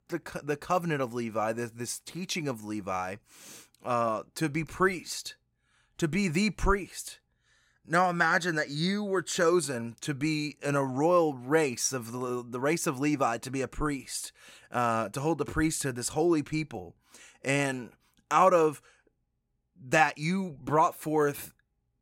the the covenant of Levi, this, this teaching of Levi, uh, to be priest, to be the priest. Now imagine that you were chosen to be in a royal race of the the race of Levi to be a priest, uh, to hold the priesthood, this holy people, and out of that you brought forth